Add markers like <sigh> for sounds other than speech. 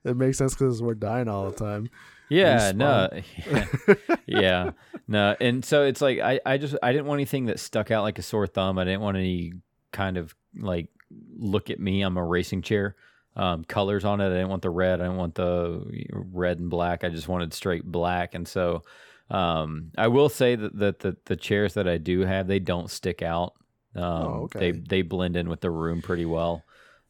it makes sense because we're dying all the time yeah no yeah. <laughs> yeah no and so it's like I, I just i didn't want anything that stuck out like a sore thumb i didn't want any kind of like look at me i'm a racing chair um, colors on it i didn't want the red i didn't want the red and black i just wanted straight black and so um, i will say that, that, that the, the chairs that i do have they don't stick out um, oh, okay. they, they blend in with the room pretty well